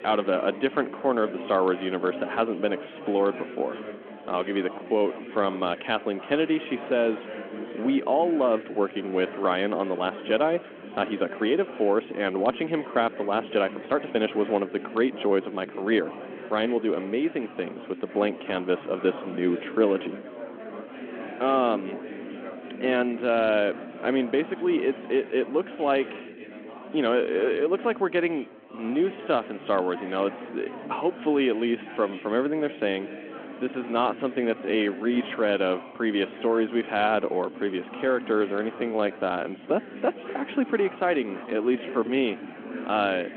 out of a, a different corner of the Star Wars universe that hasn't been explored before. I'll give you the quote from uh, Kathleen Kennedy. She says. We all loved working with Ryan on the Last Jedi. Uh, he's a creative force, and watching him craft the Last Jedi from start to finish was one of the great joys of my career. Ryan will do amazing things with the blank canvas of this new trilogy. Um, and uh, I mean, basically, it's it. It looks like you know, it, it looks like we're getting new stuff in Star Wars. You know, it's hopefully at least from from everything they're saying. This is not something that's a retread of previous stories we've had or previous characters or anything like that, and so that's that's actually pretty exciting, at least for me. Uh,